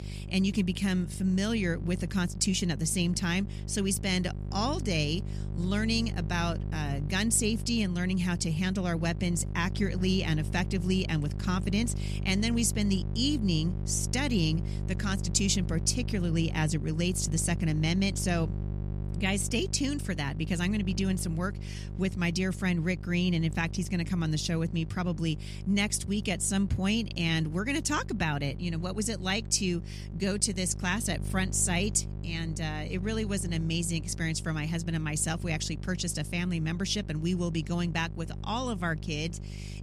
and you can become familiar with the Constitution at the same time. So we spend all day learning about uh, gun safety and learning how to handle our weapons accurately and effectively and with confidence. And then we spend the evening studying studying the constitution particularly as it relates to the second amendment so guys stay tuned for that because i'm going to be doing some work with my dear friend rick green and in fact he's going to come on the show with me probably next week at some point and we're going to talk about it you know what was it like to go to this class at front sight and uh, it really was an amazing experience for my husband and myself we actually purchased a family membership and we will be going back with all of our kids